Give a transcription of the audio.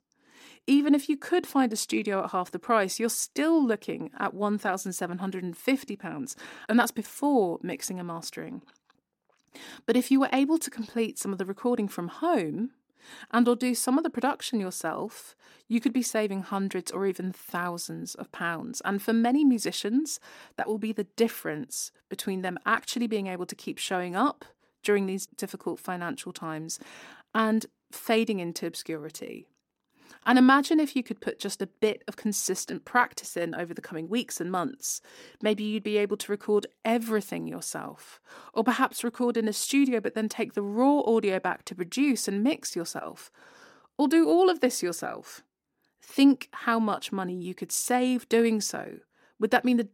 Even if you could find a studio at half the price, you're still looking at £1,750, and that's before mixing and mastering but if you were able to complete some of the recording from home and or do some of the production yourself you could be saving hundreds or even thousands of pounds and for many musicians that will be the difference between them actually being able to keep showing up during these difficult financial times and fading into obscurity And imagine if you could put just a bit of consistent practice in over the coming weeks and months. Maybe you'd be able to record everything yourself. Or perhaps record in a studio, but then take the raw audio back to produce and mix yourself. Or do all of this yourself. Think how much money you could save doing so. Would that mean the